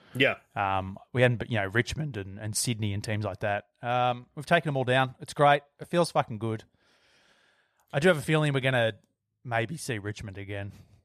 Yeah. Um, we hadn't, you know, Richmond and, and Sydney and teams like that. Um, we've taken them all down. It's great. It feels fucking good. I do have a feeling we're gonna maybe see Richmond again.